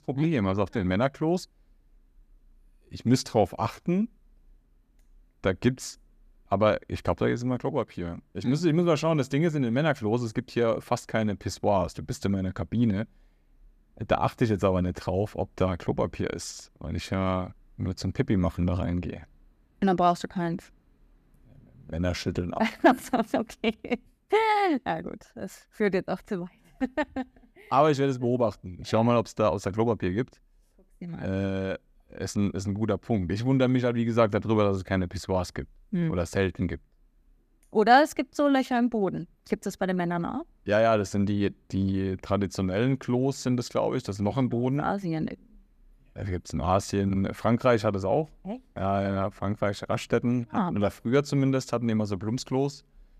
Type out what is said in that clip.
Problem, also auf den Männerklos. Ich müsste drauf achten. Da gibt's. Aber ich glaube, da ist immer Klopapier. Ich, mhm. muss, ich muss mal schauen, das Ding ist in den Männerklosen, es gibt hier fast keine Pissoirs. Du bist in meiner Kabine. Da achte ich jetzt aber nicht drauf, ob da Klopapier ist. Weil ich ja nur zum Pipi machen da reingehe. Und dann brauchst du keinen Männer schütteln auch. okay. Na ja, gut, das führt jetzt auch zu weit. aber ich werde es beobachten. Ich Schau mal, ob es da außer Klopapier gibt. Immer. Äh. Ist ein, ist ein guter Punkt. Ich wundere mich halt, wie gesagt, darüber, dass es keine Pissoirs gibt. Hm. Oder selten gibt. Oder es gibt so Löcher im Boden. Gibt es das bei den Männern auch? Ja, ja, das sind die, die traditionellen Klos sind das, glaube ich. Das ist noch im Boden. In Asien, nicht. Das gibt es in Asien. Frankreich hat es auch. Okay. Ja, in Frankreich, Raststätten ah. Oder früher zumindest hatten die immer so Blumsklos.